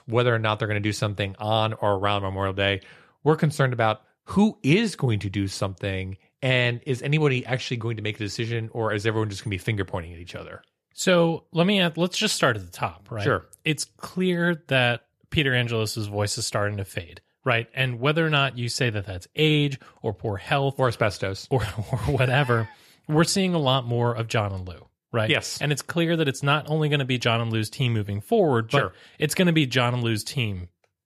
whether or not they're going to do something on or around Memorial Day. We're concerned about. Who is going to do something? And is anybody actually going to make a decision or is everyone just going to be finger pointing at each other? So let me add, let's just start at the top, right? Sure. It's clear that Peter Angelos' voice is starting to fade, right? And whether or not you say that that's age or poor health or asbestos or, or whatever, we're seeing a lot more of John and Lou, right? Yes. And it's clear that it's not only going to be John and Lou's team moving forward, sure. but it's going to be John and Lou's team